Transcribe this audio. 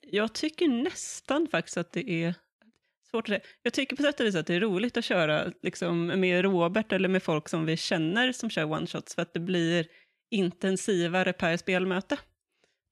jag tycker nästan faktiskt att det är att jag tycker på sätt och vis att det är roligt att köra liksom, med Robert eller med folk som vi känner som kör one-shots, för att det blir intensivare per spelmöte,